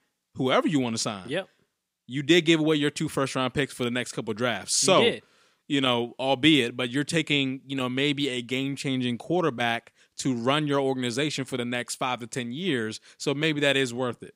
whoever you want to sign. Yep. You did give away your two first round picks for the next couple of drafts. So, did. you know, albeit, but you're taking, you know, maybe a game changing quarterback to run your organization for the next five to 10 years. So maybe that is worth it.